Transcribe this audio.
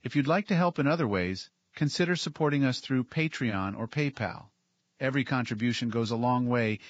If you'd like to help in other ways, consider supporting us through Patreon or PayPal. Every contribution goes a long way